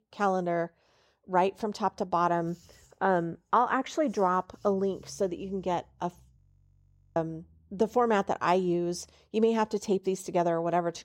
calendar, right from top to bottom. Um, I'll actually drop a link so that you can get a, um the format that I use. You may have to tape these together or whatever to